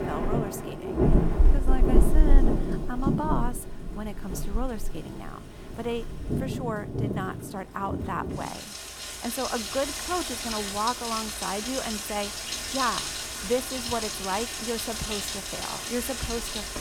fell roller skating because, like I said, I'm a boss when it comes to roller skating now. But it for sure did not start out that way. And so, a good coach is gonna walk alongside you and say, Yeah, this is what it's like. You're supposed to fail. You're supposed to